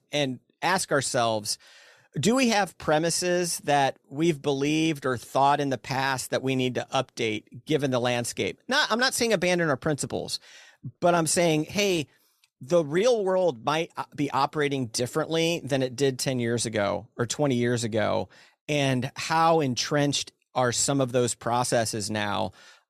and ask ourselves do we have premises that we've believed or thought in the past that we need to update given the landscape not I'm not saying abandon our principles but I'm saying hey the real world might be operating differently than it did 10 years ago or 20 years ago and how entrenched are some of those processes now